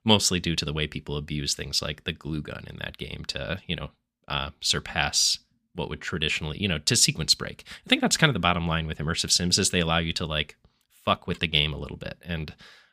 mostly due to the way people abuse things like the glue gun in that game to, you know, uh, surpass what would traditionally, you know, to sequence break. I think that's kind of the bottom line with Immersive Sims is they allow you to, like, fuck with the game a little bit. And